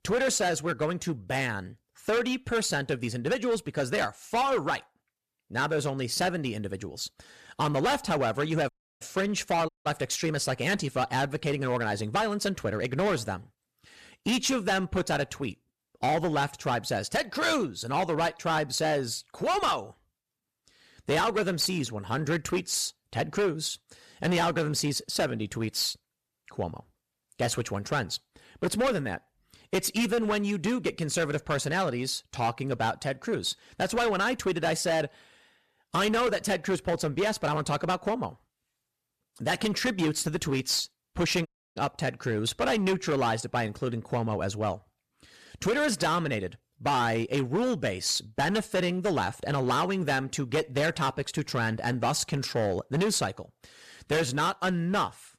Twitter says we're going to ban 30% of these individuals because they are far right. Now there's only 70 individuals. On the left, however, you have fringe far left extremists like Antifa advocating and organizing violence, and Twitter ignores them. Each of them puts out a tweet. All the left tribe says, Ted Cruz, and all the right tribe says, Cuomo. The algorithm sees 100 tweets, Ted Cruz, and the algorithm sees 70 tweets, Cuomo. Guess which one trends? But it's more than that. It's even when you do get conservative personalities talking about Ted Cruz. That's why when I tweeted, I said, I know that Ted Cruz pulled some BS, but I want to talk about Cuomo. That contributes to the tweets pushing up Ted Cruz, but I neutralized it by including Cuomo as well. Twitter is dominated by a rule base benefiting the left and allowing them to get their topics to trend and thus control the news cycle. There's not enough